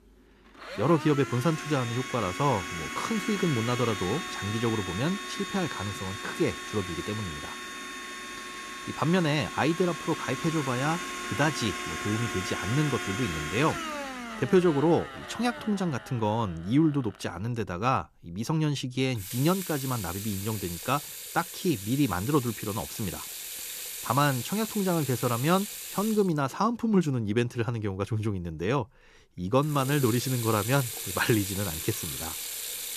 여러 기업에 분산 투자하는 효과라서 뭐큰 수익은 못나더라도 장기적으로 보면 실패할 가능성은 크게 줄어들기 때문입니다. 반면에 아이들 앞으로 가입해줘봐야 그다지 뭐 도움이 되지 않는 것들도 있는데요. 대표적으로 청약통장 같은 건 이율도 높지 않은 데다가 미성년 시기엔 2년까지만 납입이 인정되니까 딱히 미리 만들어둘 필요는 없습니다. 다만, 청약통장을 개설하면 현금이나 사은품을 주는 이벤트를 하는 경우가 종종 있는데요. 이것만을 노리시는 거라면 말리지는 않겠습니다.